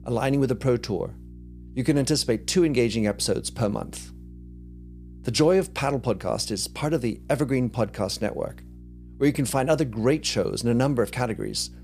aligning with a pro tour, you can anticipate two engaging episodes per month. The Joy of Paddle Podcast is part of the Evergreen Podcast Network, where you can find other great shows in a number of categories,